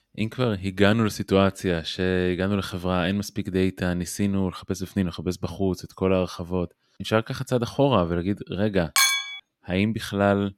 אם כבר הגענו לסיטואציה שהגענו לחברה אין מספיק דאטה ניסינו לחפש בפנים לחפש בחוץ את כל ההרחבות נשאר ככה צעד אחורה ולהגיד רגע האם בכלל